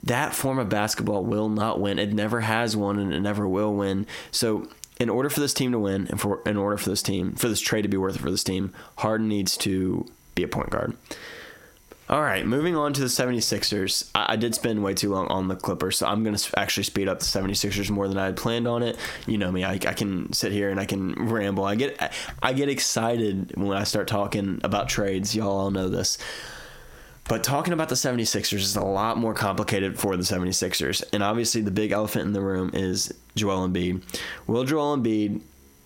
that form of basketball will not win. It never has won, and it never will win. So in order for this team to win, and for in order for this team, for this trade to be worth it for this team, Harden needs to be a point guard. Alright, moving on to the 76ers. I, I did spend way too long on the Clippers, so I'm going to actually speed up the 76ers more than I had planned on it. You know me, I, I can sit here and I can ramble. I get I get excited when I start talking about trades. Y'all all know this. But talking about the 76ers is a lot more complicated for the 76ers. And obviously the big elephant in the room is Joel Embiid. Will Joel Embiid